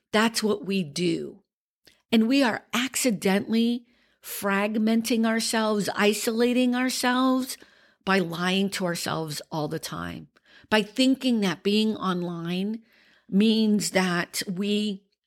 That's what we do. And we are accidentally fragmenting ourselves, isolating ourselves by lying to ourselves all the time, by thinking that being online means that we